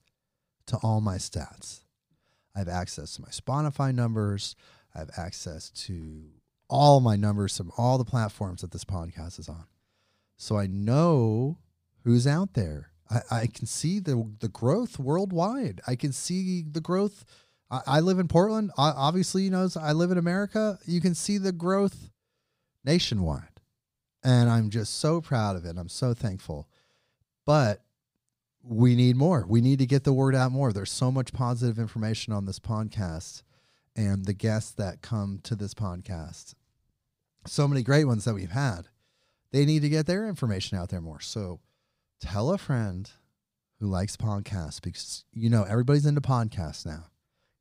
to all my stats, I have access to my Spotify numbers. I have access to all my numbers from all the platforms that this podcast is on. So I know who's out there. I, I can see the, the growth worldwide. I can see the growth. I, I live in Portland. I obviously, you know, I live in America. You can see the growth nationwide. And I'm just so proud of it. I'm so thankful. But we need more. We need to get the word out more. There's so much positive information on this podcast. And the guests that come to this podcast, so many great ones that we've had, they need to get their information out there more. So tell a friend who likes podcasts because, you know, everybody's into podcasts now.